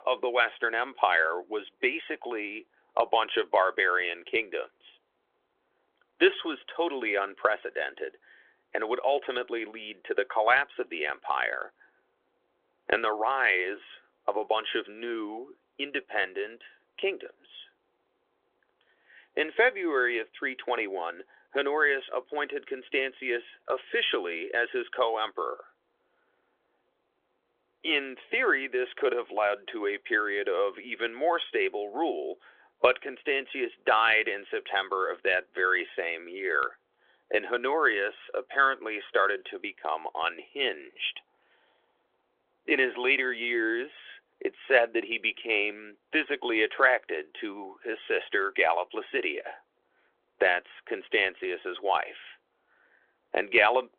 of the Western Empire was basically a bunch of barbarian kingdoms. This was totally unprecedented. And it would ultimately lead to the collapse of the empire and the rise of a bunch of new independent kingdoms. In February of 321, Honorius appointed Constantius officially as his co emperor. In theory, this could have led to a period of even more stable rule, but Constantius died in September of that very same year and honorius apparently started to become unhinged in his later years it's said that he became physically attracted to his sister galla placidia that's constantius's wife and galla